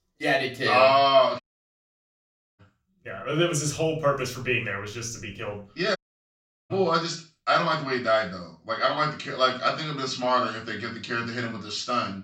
yeah i did too oh okay yeah that was his whole purpose for being there was just to be killed yeah well, i just I don't like the way he died though. Like I don't like the like I think it have been smarter if they get the character hit him with the stun.